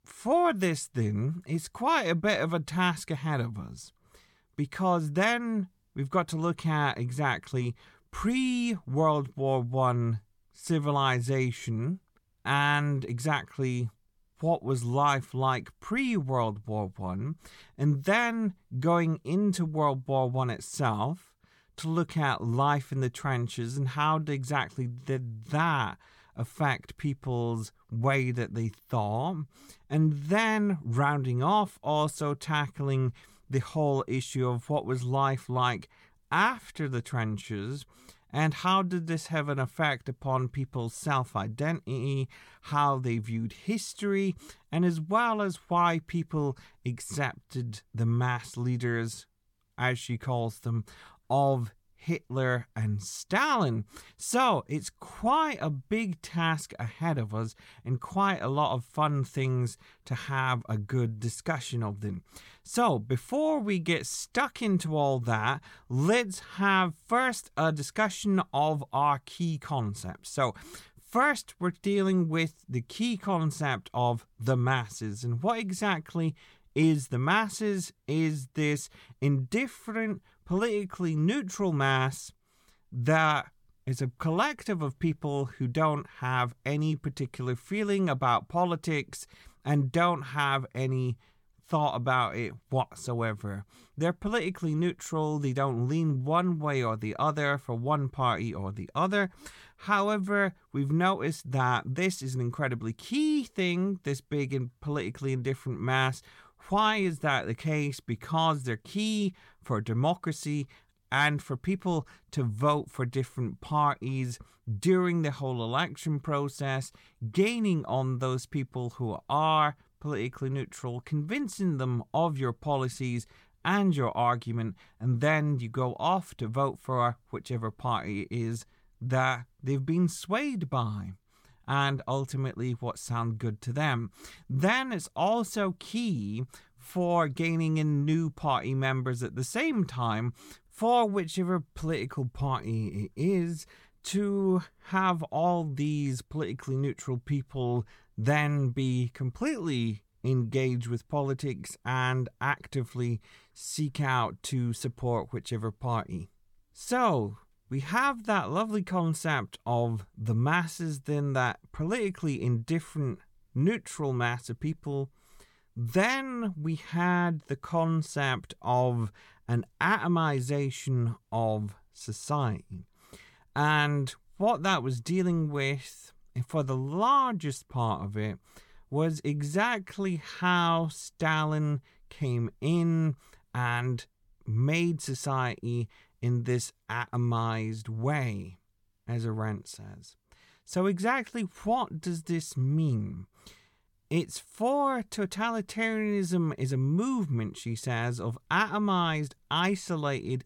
for this, then, it's quite a bit of a task ahead of us because then we've got to look at exactly pre World War One civilization and exactly what was life like pre-world war one and then going into world war one itself to look at life in the trenches and how exactly did that affect people's way that they thought and then rounding off also tackling the whole issue of what was life like after the trenches and how did this have an effect upon people's self-identity, how they viewed history, and as well as why people accepted the mass leaders as she calls them of Hitler and Stalin. So it's quite a big task ahead of us and quite a lot of fun things to have a good discussion of them. So before we get stuck into all that, let's have first a discussion of our key concepts. So first we're dealing with the key concept of the masses. And what exactly is the masses? Is this in different Politically neutral mass that is a collective of people who don't have any particular feeling about politics and don't have any thought about it whatsoever. They're politically neutral, they don't lean one way or the other for one party or the other. However, we've noticed that this is an incredibly key thing this big and politically indifferent mass. Why is that the case? Because they're key for democracy and for people to vote for different parties during the whole election process, gaining on those people who are politically neutral, convincing them of your policies and your argument, and then you go off to vote for whichever party it is that they've been swayed by. And ultimately, what sounds good to them. Then it's also key for gaining in new party members at the same time for whichever political party it is to have all these politically neutral people then be completely engaged with politics and actively seek out to support whichever party. So, we have that lovely concept of the masses, then that politically indifferent, neutral mass of people. Then we had the concept of an atomization of society. And what that was dealing with, for the largest part of it, was exactly how Stalin came in and made society. In this atomized way, as Arendt says. So, exactly what does this mean? It's for totalitarianism, is a movement, she says, of atomized, isolated